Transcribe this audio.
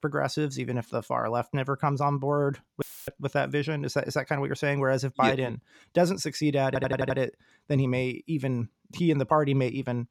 progressives, even if the far left never comes on board with with that vision. Is that is that kind of what you're saying? Whereas if Biden yeah. doesn't succeed at it, then he may even he and the party may even